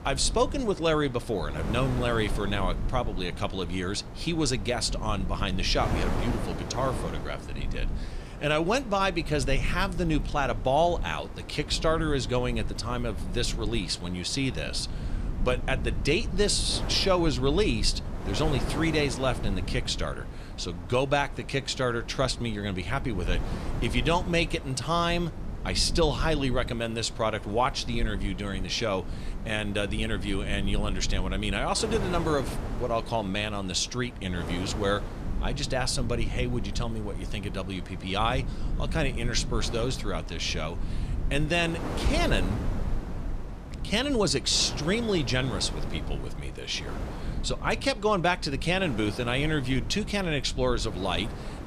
I've spoken with Larry before, and I've known Larry for now a, probably a couple of years. He was a guest on Behind the Shot. We had a beautiful guitar photograph that he did and i went by because they have the new plata ball out the kickstarter is going at the time of this release when you see this but at the date this show is released there's only 3 days left in the kickstarter so go back the kickstarter trust me you're going to be happy with it if you don't make it in time i still highly recommend this product watch the interview during the show and uh, the interview and you'll understand what i mean i also did a number of what i'll call man on the street interviews where I just asked somebody, hey, would you tell me what you think of WPPI? I'll kind of intersperse those throughout this show. And then Canon, Canon was extremely generous with people with me this year. So I kept going back to the Canon booth and I interviewed two Canon Explorers of Light,